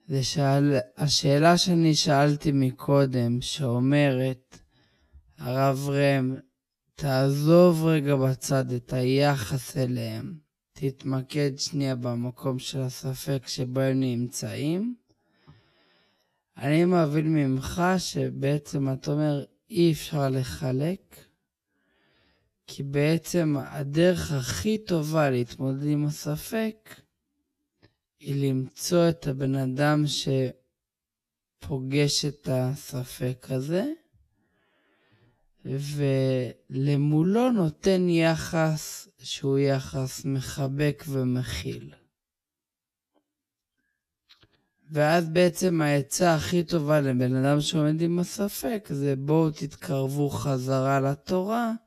זה שהשאלה שאל... שאני שאלתי מקודם, שאומרת, הרב רם, תעזוב רגע בצד את היחס אליהם, תתמקד שנייה במקום של הספק שבו הם נמצאים. אני מבין ממך שבעצם אתה אומר, אי אפשר לחלק, כי בעצם הדרך הכי טובה להתמודד עם הספק, היא למצוא את הבן אדם שפוגש את הספק הזה, ולמולו נותן יחס שהוא יחס מחבק ומכיל. ואז בעצם העצה הכי טובה לבן אדם שעומד עם הספק, זה בואו תתקרבו חזרה לתורה,